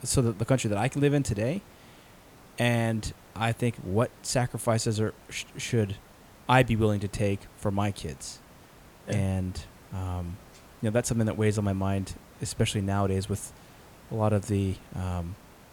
so that the country that I can live in today, and. I think what sacrifices are, sh- should I be willing to take for my kids, yeah. and um, you know that's something that weighs on my mind, especially nowadays with a lot of the um,